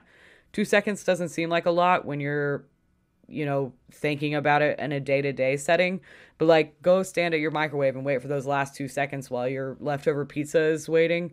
2 seconds doesn't seem like a lot when you're you know thinking about it in a day-to-day setting but like go stand at your microwave and wait for those last 2 seconds while your leftover pizza is waiting